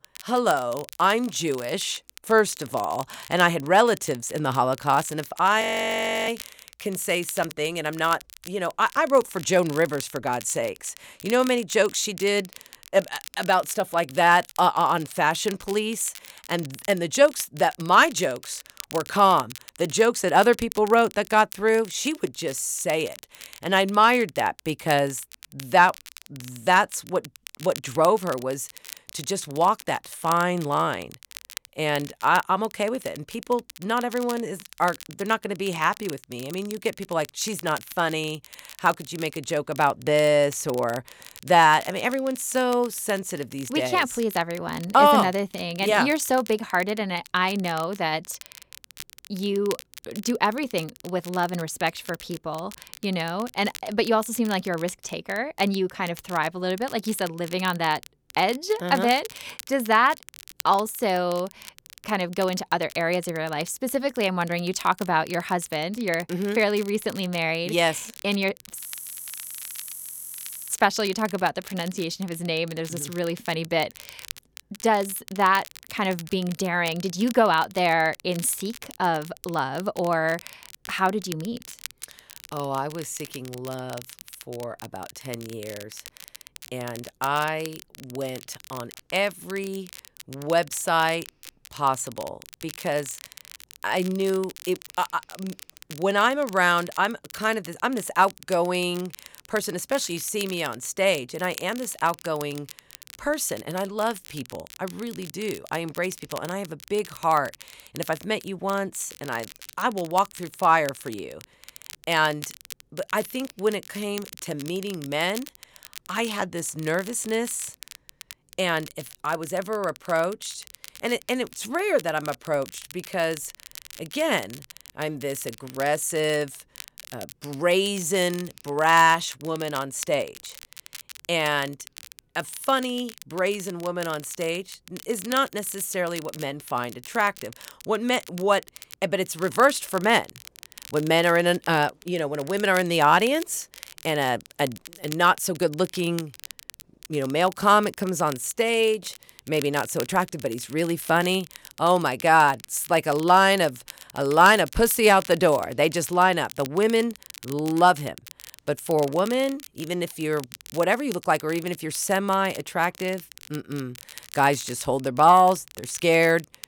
hello, I'm Jewish, first of all, and I had relatives in the Holocaust. And if I can say something, and I'm not, you know, I, I wrote for Joan Rivers, for God's sakes. You know how many jokes she did about stuff like that on Fashion Police, and and the jokes that my jokes." Were calm. The jokes that other people wrote that got through, she would just say it, and I admired that because that that's what what drove her was to just walk that fine line, and I, I'm okay with it. And people, not everyone is are they're not going to be happy with me. I mean, you get people like she's not funny. How could you make a joke about this or that? I mean, everyone's so sensitive these we days. We can't please everyone is oh, another thing. And yeah. you're so big hearted, and I know that you do everything with love and respect for people you know and but you also seem like you're a risk taker and you kind of thrive a little bit like you said living on that edge uh-huh. of it does that also kind of go into other areas of your life specifically i'm wondering you talk about your husband you're mm-hmm. fairly recently married yes and your special you talk about the pronunciation of his name and there's this mm-hmm. really funny bit does that kind of being daring did you go out there in seek of love or how did you meet? Oh, I was seeking love for about 10 years and I went on every website possible because I knew it I, I, when I'm around I'm kind of this I'm this outgoing person especially you see me on stage and I am this outgoing person and i love people i really do i embrace people and i have a big heart and if i've met you once and i i will walk through fire for you and but i think when it came to meeting men i had this nervousness and if i was ever approached and it, and it's rare that i'm approached because again i'm this aggressive uh, brazen brash woman on stage and a funny, brazen woman on stage is not necessarily what men find attractive. What men, what, but it's reversed for men. When men are in a, uh, you know, when women are in the audience, and a, a, a not so good looking, you know, male comic comes on stage, maybe not so attractive, but he's really funny. Oh my God, it's like a line of a line of pussy out the door. They just line up. The women love him, but for a woman, even if you're whatever you look like or even if you're semi-attractive mm-mm. guys just hold their balls they're scared